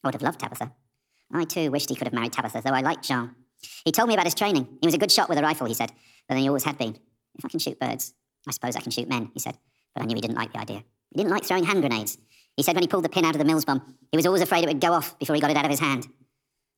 I would have loved Tabitha. I too wished he could have married Tabitha, though I liked Jean. He told me about his training. He was a good shot with a rifle, he said, but then he always had been. If I can shoot birds, I suppose I can shoot men, he said. But I knew he didn't like the idea. He didn't like throwing hand grenades. He said when he pulled the pin out of the Mills bomb, he was always afraid it would go off before he got it out of his hand.